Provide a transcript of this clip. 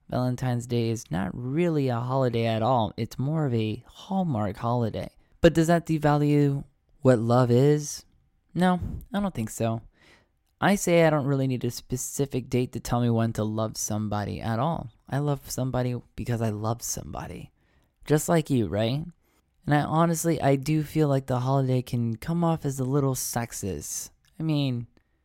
Valentine's Day is not really a holiday at all. It's more of a hallmark holiday. But does that devalue what love is? No, I don't think so. I say I don't really need a specific date to tell me when to love somebody at all. I love somebody because I love somebody. Just like you, right? And I honestly, I do feel like the holiday can come off as a little sexist. I mean,